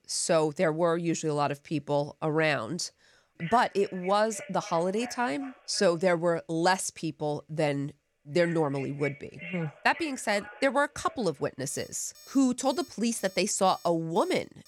So there were usually a lot of people around. But it was the holiday time, so there were less people than there normally would be. Mm-hmm. That being said, there were a couple of witnesses who told the police that they saw a woman